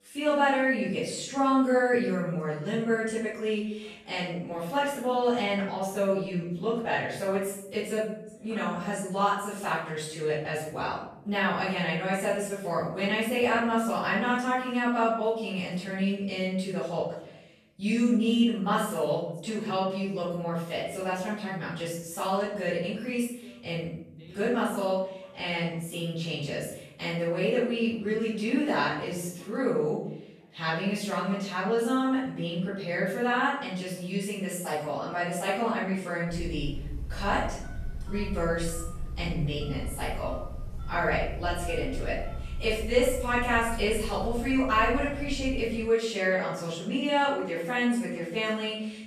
feel better you get stronger you're more limber typically and more flexible and also you look better so it's it's a you know has lots of factors to it as well now, again, I know I said this before. When I say add muscle, I'm not talking about bulking and turning into the Hulk. You need muscle to help you look more fit. So that's what I'm talking about just solid, good increase in good muscle and seeing changes. And the way that we really do that is through having a strong metabolism, being prepared for that, and just using the cycle. And by the cycle, I'm referring to the cut, reverse, and maintenance cycle. All right, let's get into it. If this podcast is helpful for you, I would appreciate if you would share it on social media with your friends, with your family.